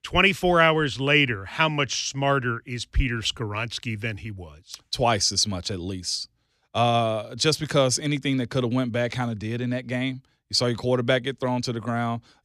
Twenty four hours later, how much smarter is Peter Skoransky than he was? Twice as much, at least. Uh, just because anything that could have went back kind of did in that game. You saw your quarterback get thrown to the ground.